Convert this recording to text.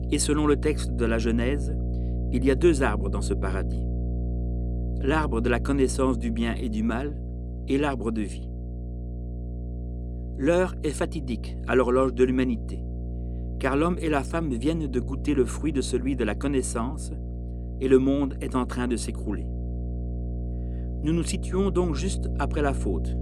et selon le texte de la Genèse, il y a deux arbres dans ce paradis. L'arbre de la connaissance du bien et du mal, et l'arbre de vie. L'heure est fatidique à l'horloge de l'humanité, car l'homme et la femme viennent de goûter le fruit de celui de la connaissance, et le monde est en train de s'écrouler. Nous nous situons donc juste après la faute.